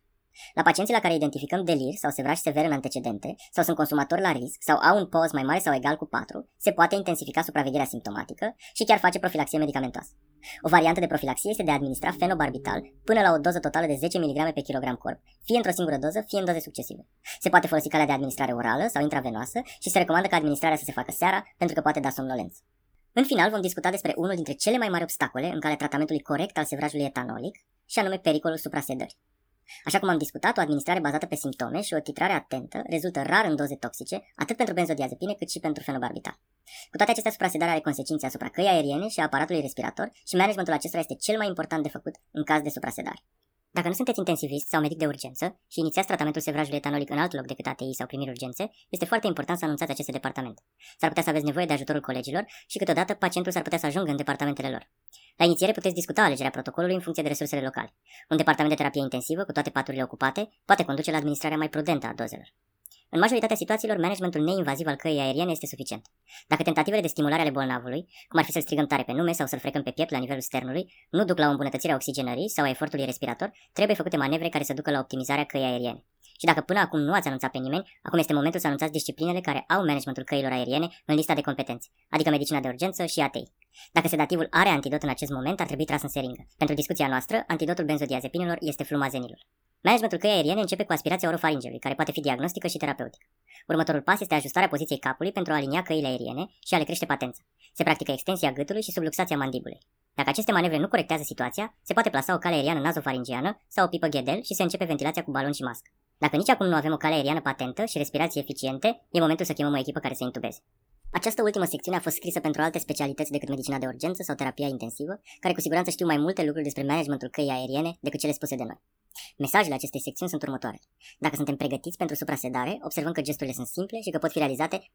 La pacienții la care identificăm delir sau sevraj sever în antecedente sau sunt consumatori la risc sau au un poz mai mare sau egal cu 4, se poate intensifica supravegherea simptomatică și chiar face profilaxie medicamentoasă. O variantă de profilaxie este de a administra fenobarbital până la o doză totală de 10 mg pe kilogram corp, fie într-o singură doză, fie în doze succesive. Se poate folosi calea de administrare orală sau intravenoasă și se recomandă ca administrarea să se facă seara pentru că poate da somnolență. În final vom discuta despre unul dintre cele mai mari obstacole în calea tratamentului corect al sevrajului etanolic și anume pericolul suprasedării. Așa cum am discutat, o administrare bazată pe simptome și o titrare atentă rezultă rar în doze toxice atât pentru benzodiazepine cât și pentru fenobarbital. Cu toate acestea, suprasedarea are consecințe asupra căii aeriene și a aparatului respirator și managementul acestora este cel mai important de făcut în caz de suprasedare. Dacă nu sunteți intensivist sau medic de urgență și inițiați tratamentul sevrajului etanolic în alt loc decât ATI sau primiri urgențe, este foarte important să anunțați aceste departamente. S-ar putea să aveți nevoie de ajutorul colegilor și câteodată pacientul s-ar putea să ajungă în departamentele lor. La inițiere puteți discuta alegerea protocolului în funcție de resursele locale. Un departament de terapie intensivă, cu toate paturile ocupate, poate conduce la administrarea mai prudentă a dozelor. În majoritatea situațiilor, managementul neinvaziv al căii aeriene este suficient. Dacă tentativele de stimulare ale bolnavului, cum ar fi să-l strigăm tare pe nume sau să-l frecăm pe piept la nivelul sternului, nu duc la o îmbunătățire a oxigenării sau a efortului respirator, trebuie făcute manevre care să ducă la optimizarea căii aeriene. Și dacă până acum nu ați anunțat pe nimeni, acum este momentul să anunțați disciplinele care au managementul căilor aeriene în lista de competențe, adică medicina de urgență și ATI. Dacă sedativul are antidot în acest moment, ar trebui tras în seringă. Pentru discuția noastră, antidotul benzodiazepinilor este flumazenilul. Managementul căii aeriene începe cu aspirația orofaringelui, care poate fi diagnostică și terapeutică. Următorul pas este ajustarea poziției capului pentru a alinia căile aeriene și a le crește patența. Se practică extensia gâtului și subluxația mandibulei. Dacă aceste manevre nu corectează situația, se poate plasa o cale aeriană nazofaringiană sau o pipă ghedel și se începe ventilația cu balon și mască. Dacă nici acum nu avem o cale aeriană patentă și respirații eficiente, e momentul să chemăm o echipă care să intubeze. Această ultimă secțiune a fost scrisă pentru alte specialități decât medicina de urgență sau terapia intensivă, care cu siguranță știu mai multe lucruri despre managementul căii aeriene decât cele spuse de noi. Mesajele acestei secțiuni sunt următoarele. Dacă suntem pregătiți pentru suprasedare, observăm că gesturile sunt simple și că pot fi realizate